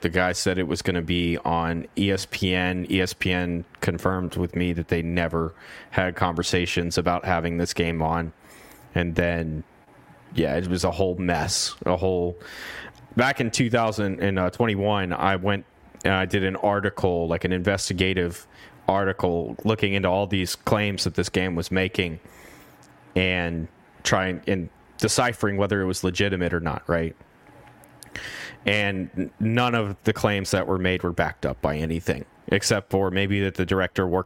The guy said it was going to be on ESPN. ESPN confirmed with me that they never had conversations about having this game on, and then yeah, it was a whole mess. A whole back in two thousand and uh, twenty-one, I went and I did an article like an investigative article looking into all these claims that this game was making and trying and deciphering whether it was legitimate or not, right? And none of the claims that were made were backed up by anything, except for maybe that the director